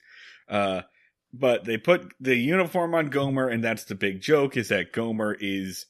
uh but they put the uniform on gomer and that's the big joke is that gomer is